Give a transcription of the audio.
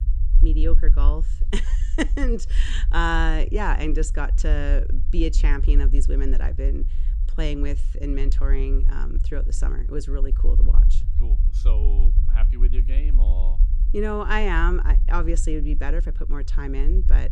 mediocre golf, and uh, yeah, and just got to be a champion of these women that I've been playing with and mentoring um, throughout the summer. It was really cool to watch. Cool. So happy with your game or. You know, I am. I, obviously, it would be better if I put more time in, but